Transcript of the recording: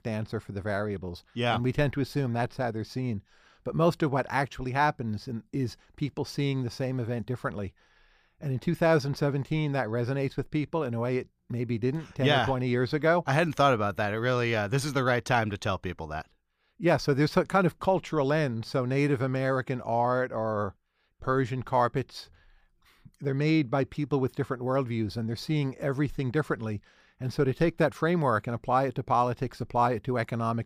answer for the variables yeah. and we tend to assume that's how they're seen but most of what actually happens in, is people seeing the same event differently and in 2017 that resonates with people in a way it Maybe didn't 10 yeah. or 20 years ago. I hadn't thought about that. It really, uh, this is the right time to tell people that. Yeah. So there's a kind of cultural end. So Native American art or Persian carpets, they're made by people with different worldviews and they're seeing everything differently. And so to take that framework and apply it to politics, apply it to